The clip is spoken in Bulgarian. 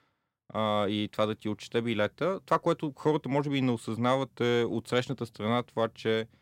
е, и това да ти отчета билета. Това, което хората може би не осъзнават е от срещната страна това, че е,